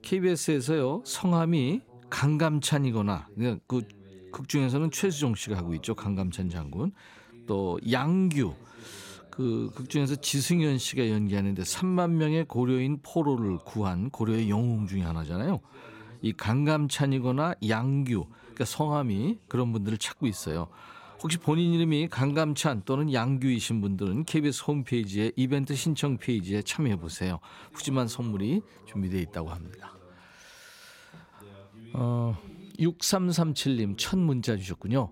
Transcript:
KBS에서요. 성함이 강감찬이거나 그 극중에서는 최수종 씨가 하고 있죠. 강감찬 장군. 또 양규. 그 극중에서 지승현 씨가 연기하는데 3만 명의 고려인 포로를 구한 고려의 영웅 중에 하나잖아요. 이 강감찬이거나 양규. 그러니까 성함이 그런 분들을 찾고 있어요. 혹시 본인 이름이 강감찬 또는 양규이신 분들은 KBS 홈페이지에 이벤트 신청 페이지에 참여해보세요. 푸짐한 선물이 준비되어 있다고 합니다. 어, 6337님, 첫 문자 주셨군요.